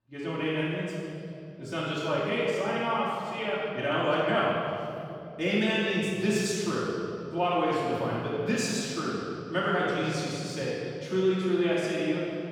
You guys know what amen means? It's not just like, hey, signing off. See ya. You know, like, no. Amen means this is true. There's a lot of ways to define it, but this is true. Remember how Jesus used to say, truly, truly, I say to you?